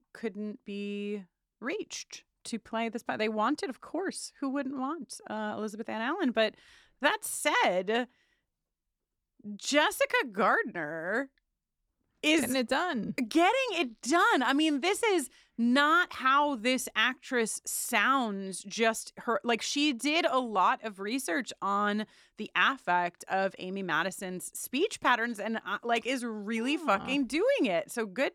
couldn't be reached to play this part they wanted of course who wouldn't want uh, elizabeth ann allen but that said jessica gardner isn't it done getting it done i mean this is not how this actress sounds just her like she did a lot of research on the affect of amy madison's speech patterns and uh, like is really yeah. fucking doing it so good